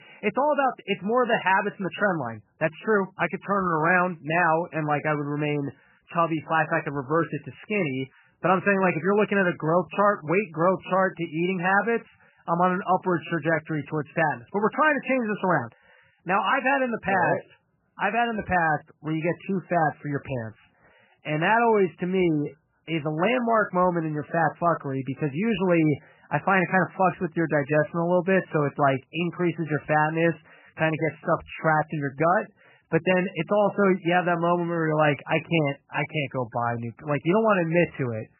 it, all about—it's more the habits and the trend line. That's true. I could turn it around now, and like I would remain chubby slash I could reverse it to skinny. But I'm saying like if you're looking at a growth chart, weight growth chart to eating habits, I'm on an upward trajectory towards fatness. But we're trying to change this around. Now I've had in the past, right. I've had in the past where you get too fat for your pants, and that always to me. Is a landmark moment in your fat fuckery because usually I find it kind of fucks with your digestion a little bit, so it like increases your fatness, kind of gets stuff trapped in your gut. But then it's also you have that moment where you're like, I can't, I can't go buy new. P-. Like you don't want to admit to it.